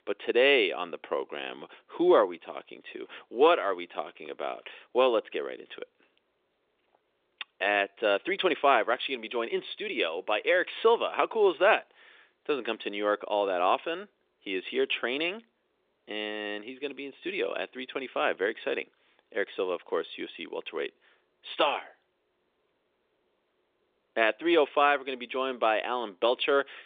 But today on the program, who are we talking to? What are we talking about? Well, let's get right into it. At 3:25, uh, we're actually going to be joined in studio by Eric Silva. How cool is that? Doesn't come to New York all that often. He is here training, and he's going to be in studio at 3:25. Very exciting, Eric Silva, of course, UFC welterweight star. At 3:05, we're going to be joined by Alan Belcher.